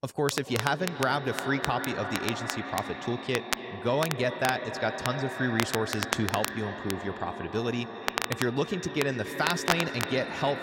Of course, if you haven't grabbed a free copy of the Agency Profit Toolkit, go and get that. It's got tons of free resources to help you improve your profitability. If you're looking to get in the fast lane and get help